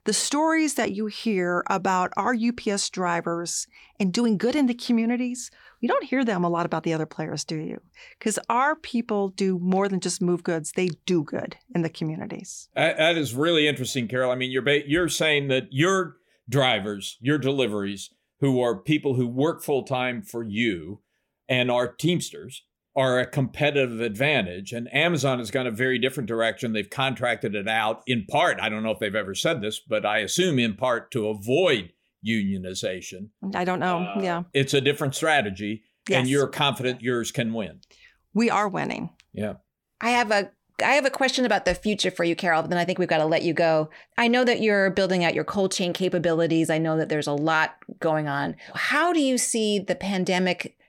the stories that you hear about our ups drivers and doing good in the communities you don't hear them a lot about the other players, do you? Because our people do more than just move goods. They do good in the communities. That, that is really interesting, Carol. I mean, you're, you're saying that your drivers, your deliveries, who are people who work full time for you and are Teamsters, are a competitive advantage. And Amazon has gone a very different direction. They've contracted it out in part. I don't know if they've ever said this, but I assume in part to avoid. Unionization. I don't know. Uh, yeah, it's a different strategy, yes. and you're confident yours can win. We are winning. Yeah, I have a I have a question about the future for you, Carol. But then I think we've got to let you go. I know that you're building out your cold chain capabilities. I know that there's a lot going on. How do you see the pandemic